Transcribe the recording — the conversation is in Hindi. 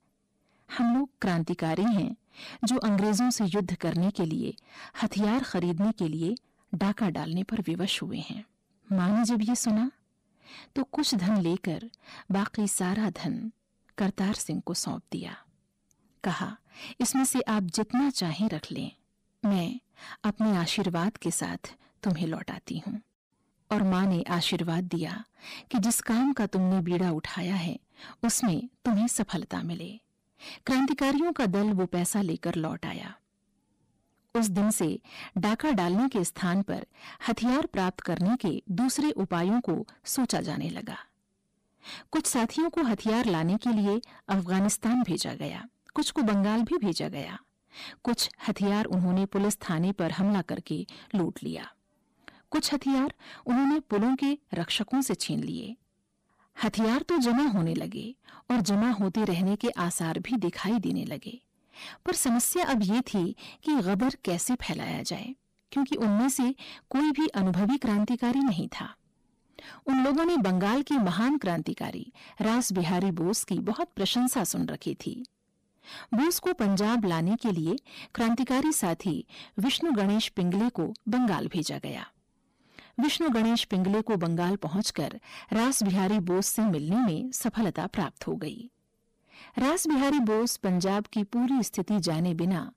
हम लोग क्रांतिकारी हैं जो अंग्रेजों से युद्ध करने के लिए हथियार खरीदने के लिए डाका डालने पर विवश हुए हैं माँ ने जब ये सुना तो कुछ धन लेकर बाकी सारा धन करतार सिंह को सौंप दिया कहा इसमें से आप जितना चाहें रख लें मैं अपने आशीर्वाद के साथ तुम्हें लौटाती हूँ और माँ ने आशीर्वाद दिया कि जिस काम का तुमने बीड़ा उठाया है उसमें तुम्हें सफलता मिले क्रांतिकारियों का दल वो पैसा लेकर लौट आया उस दिन से डाका डालने के स्थान पर हथियार प्राप्त करने के दूसरे उपायों को सोचा जाने लगा कुछ साथियों को हथियार लाने के लिए अफगानिस्तान भेजा गया कुछ को बंगाल भी भेजा गया कुछ हथियार उन्होंने पुलिस थाने पर हमला करके लूट लिया कुछ हथियार उन्होंने पुलों के रक्षकों से छीन लिए हथियार तो जमा होने लगे और जमा होते रहने के आसार भी दिखाई देने लगे पर समस्या अब ये थी कि गदर कैसे फैलाया जाए क्योंकि उनमें से कोई भी अनुभवी क्रांतिकारी नहीं था उन लोगों ने बंगाल के महान क्रांतिकारी रास बिहारी बोस की बहुत प्रशंसा सुन रखी थी बोस को पंजाब लाने के लिए क्रांतिकारी साथी गणेश पिंगले को बंगाल भेजा गया विष्णु गणेश पिंगले को बंगाल पहुंचकर रास बिहारी बोस से मिलने में सफलता प्राप्त हो गई बिहारी बोस पंजाब की पूरी स्थिति जाने बिना